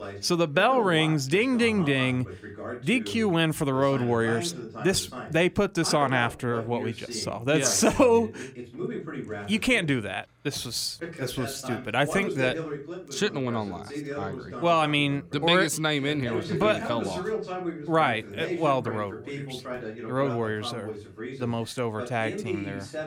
So the bell rings, ding ding ding, DQ win for the Road Warriors. This they put this on after what we just saw. That's yeah. so you can't do that. This was this was stupid. I think that shouldn't have went on last. I agree. Well, I mean, the biggest it, name in here was Nikita but, Koloff, right? Well, the Road Warriors. The Road Warriors are the most over tagged team there